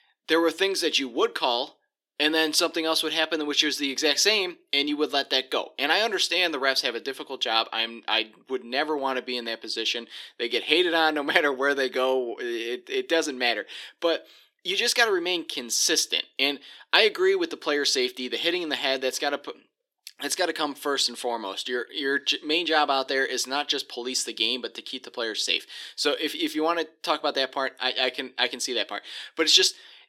there were things that you would call, and then something else would happen, which is the exact same, and you would let that go. And I understand the refs have a difficult job. I I would never want to be in that position. They get hated on no matter where they go. It, it doesn't matter. But you just got to remain consistent. And I agree with the player safety, the hitting in the head. That's got to put. has got to come first and foremost. Your your main job out there is not just police the game, but to keep the players safe. So if if you want to talk about that part, I, I can I can see that part. But it's just.